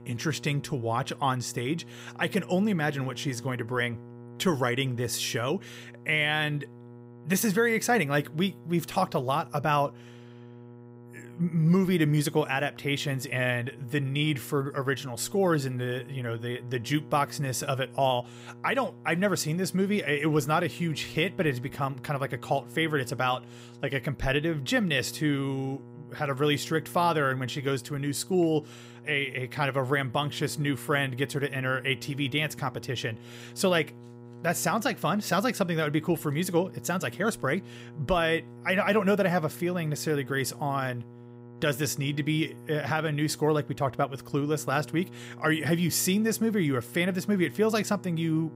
interesting to watch on stage. I can only imagine what she's going to bring to writing this show and this is very exciting. Like we we've talked a lot about movie to musical adaptations and the need for original scores and the you know the the jukeboxness of it all I don't I've never seen this movie it was not a huge hit but it's become kind of like a cult favorite it's about like a competitive gymnast who had a really strict father and when she goes to a new school a, a kind of a rambunctious new friend gets her to enter a tv dance competition so like that sounds like fun. Sounds like something that would be cool for a musical. It sounds like hairspray, but I I don't know that I have a feeling necessarily. Grace, on does this need to be uh, have a new score like we talked about with Clueless last week? Are you have you seen this movie? Are you a fan of this movie? It feels like something you